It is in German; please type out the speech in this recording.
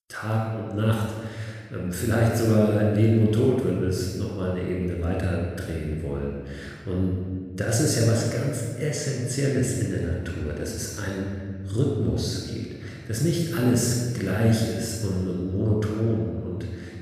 Tag und Nacht, vielleicht sogar Leben und Tod, wenn wir es nochmal eine Ebene weiter drehen wollen. Und das ist ja was ganz Essentielles in der Natur, das ist ein Rhythmus gibt, dass nicht alles gleich ist und, und monoton und